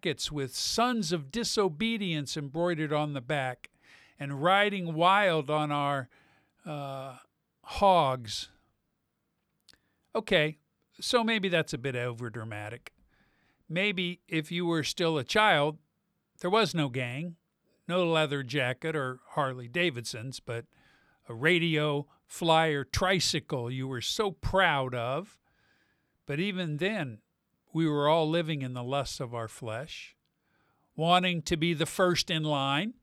with sons of disobedience embroidered on the back, and riding wild on our uh, hogs. Okay, so maybe that's a bit overdramatic. Maybe if you were still a child, there was no gang, no leather jacket or Harley-Davidson's, but a radio flyer tricycle you were so proud of. But even then, we were all living in the lusts of our flesh, wanting to be the first in line